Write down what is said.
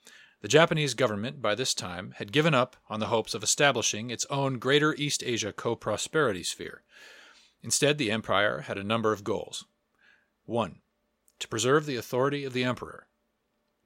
The Japanese government by this time had given up on the hopes of establishing its own Greater East Asia Co Prosperity Sphere. Instead, the Empire had a number of goals. 1. To preserve the authority of the Emperor.